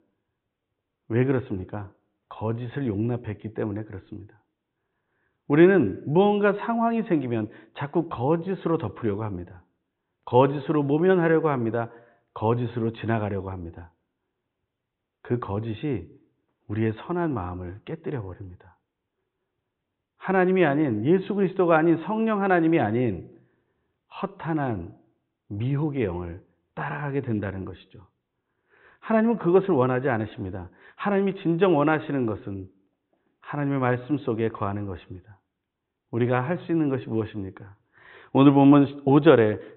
왜 그렇습니까? 거짓을 용납했기 때문에 그렇습니다. 우리는 무언가 상황이 생기면 자꾸 거짓으로 덮으려고 합니다. 거짓으로 모면하려고 합니다. 거짓으로 지나가려고 합니다. 그 거짓이 우리의 선한 마음을 깨뜨려버립니다. 하나님이 아닌, 예수 그리스도가 아닌 성령 하나님이 아닌 허탄한 미혹의 영을 따라가게 된다는 것이죠. 하나님은 그것을 원하지 않으십니다. 하나님이 진정 원하시는 것은 하나님의 말씀 속에 거하는 것입니다. 우리가 할수 있는 것이 무엇입니까? 오늘 보면 5절에